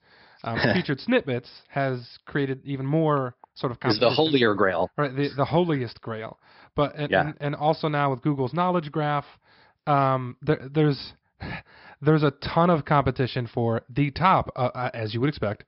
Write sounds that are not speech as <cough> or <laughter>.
Um, <laughs> featured snippets has created even more sort of competition, it's the holier grail, right? The, the holiest grail. But and, yeah. and also now with Google's knowledge graph, um, there, there's there's a ton of competition for the top, uh, as you would expect,